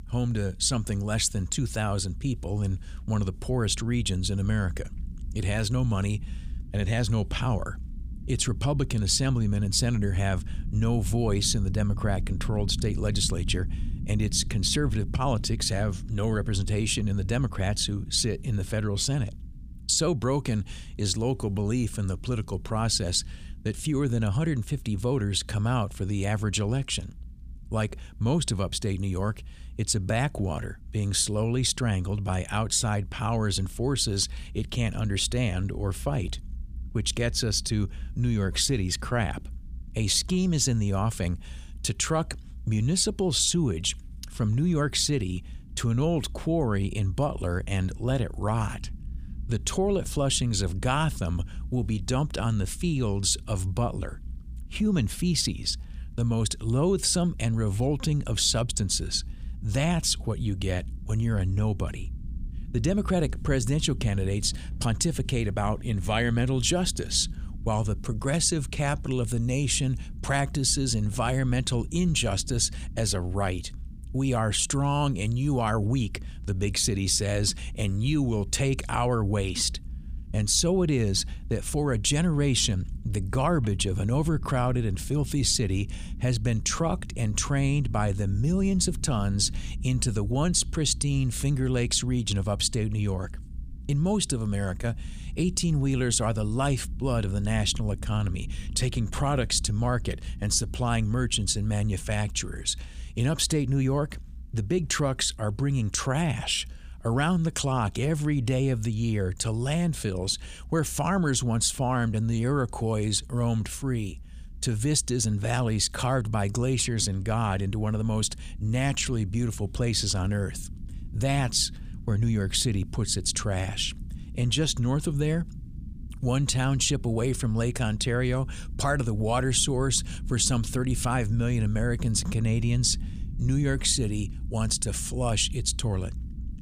home to something less than 2,000 people in one of the poorest regions in America. It has no money and it has no power. Its Republican assemblyman and senator have no voice in the Democrat controlled state legislature, and its conservative politics have no representation in the Democrats who sit in the federal Senate. So broken is local belief in the political process that fewer than 150 voters come out for the average election. Like most of upstate New York, it's a backwater being slowly strangled by outside powers and forces it can't understand or fight. Which gets us to New York City's crap. A scheme is in the offing to truck municipal sewage from New York City to an old quarry in Butler and let it rot. The toilet flushings of Gotham will be dumped on the fields of Butler. Human feces, the most loathsome and revolting of substances. That's what you get when you're a nobody. The Democratic presidential candidates pontificate about environmental justice, while the progressive capital of the nation practices environmental injustice as a right. We are strong and you are weak, the big city says, and you will take our waste. And so it is that for a generation, the garbage of an overcrowded and filthy city has been trucked and trained by the millions of tons into the once pristine Finger Lakes region of upstate New York. In most of America, 18 wheelers are the lifeblood of the national economy, taking products to market and supplying merchants and manufacturers. In upstate New York, the big trucks are bringing trash. Around the clock, every day of the year, to landfills where farmers once farmed and the Iroquois roamed free, to vistas and valleys carved by glaciers and God into one of the most naturally beautiful places on earth. That's where New York City puts its trash. And just north of there, one township away from Lake Ontario, part of the water source for some 35 million Americans and Canadians, New York City wants to flush its toilet.